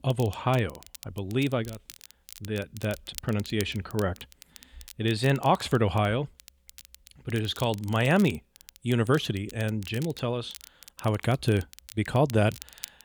of Ohio. I believe I got. That, that pronunciation correct it is in oxford ohio but it is called miami university and jim will tell us how it got to be called that